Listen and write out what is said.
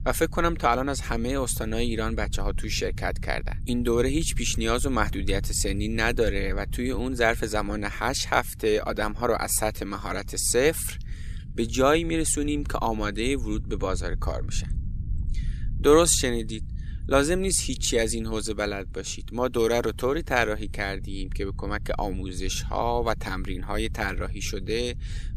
و فکر کنم تا الان از همه استانهای ایران بچه ها توی شرکت کردن این دوره هیچ پیش نیاز و محدودیت سنی نداره و توی اون ظرف زمان 8 هفته آدم ها رو از سطح مهارت صفر به جایی میرسونیم که آماده ورود به بازار کار میشن درست شنیدید لازم نیست هیچی از این حوزه بلد باشید ما دوره رو طوری طراحی کردیم که به کمک آموزش ها و تمرین های طراحی شده